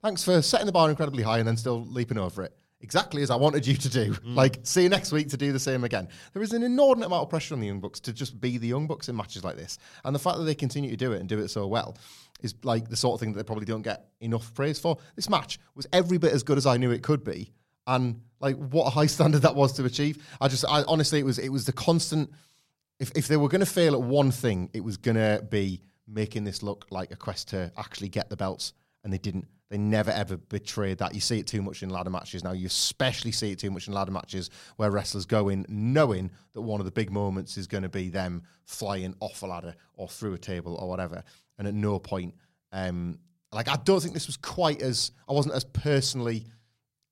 for setting the bar incredibly high and then still leaping over it exactly as I wanted you to do mm. like see you next week to do the same again there is an inordinate amount of pressure on the young books to just be the young books in matches like this and the fact that they continue to do it and do it so well is like the sort of thing that they probably don't get enough praise for this match was every bit as good as I knew it could be and like what a high standard that was to achieve I just I honestly it was it was the constant if, if they were gonna fail at one thing it was gonna be making this look like a quest to actually get the belts and they didn't they never ever betrayed that you see it too much in ladder matches now you especially see it too much in ladder matches where wrestlers go in knowing that one of the big moments is going to be them flying off a ladder or through a table or whatever and at no point um like i don't think this was quite as i wasn't as personally